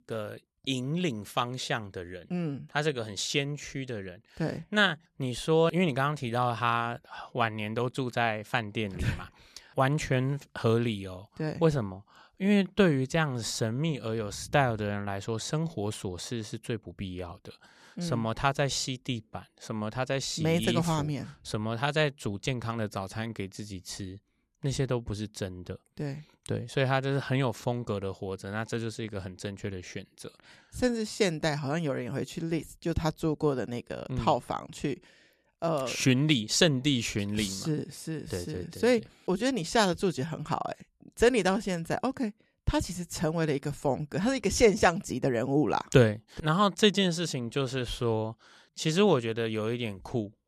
个引领方向的人，嗯，他是一个很先驱的人。对，那你说，因为你刚刚提到他晚年都住在饭店里嘛，完全合理哦。对，为什么？因为对于这样神秘而有 style 的人来说，生活琐事是最不必要的。嗯、什么他在吸地板，什么他在洗没这个画面，什么他在煮健康的早餐给自己吃，那些都不是真的。对对，所以他就是很有风格的活着。那这就是一个很正确的选择。甚至现代好像有人也会去 list 就他住过的那个套房去，嗯、呃，巡礼圣地巡礼嘛，是是是。所以我觉得你下的注解很好、欸，哎。整理到现在，OK，他其实成为了一个风格，他是一个现象级的人物啦。对，然后这件事情就是说，其实我觉得有一点酷